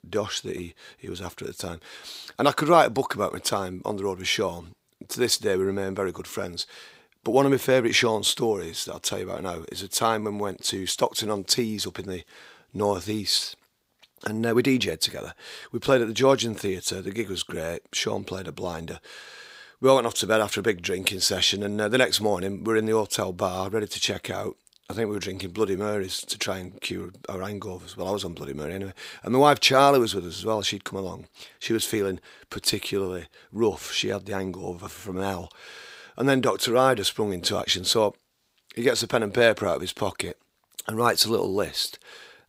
dosh that he, he was after at the time. And I could write a book about my time on the road with Sean. To this day, we remain very good friends. But one of my favourite Sean stories that I'll tell you about now is a time when we went to Stockton-on-Tees up in the northeast and uh, we DJ'd together. We played at the Georgian Theatre. The gig was great. Sean played a blinder. We all went off to bed after a big drinking session and uh, the next morning we're in the hotel bar ready to check out. I think we were drinking bloody marys to try and cure our hangovers. Well I was on bloody Murray anyway. And my wife Charlie was with us as well, she'd come along. She was feeling particularly rough, she had the hangover from hell. And then Dr Ryder sprung into action. So he gets a pen and paper out of his pocket and writes a little list.